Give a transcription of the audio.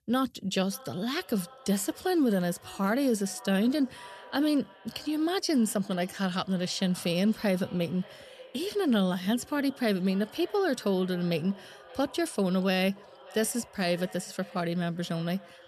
not just the lack of discipline within his party is astounding. I mean, can you imagine something like that happening at a Sinn Féin private meeting, even in an Alliance Party private meeting? The people are told in a meeting, put your phone away. This is private. This is for party members only.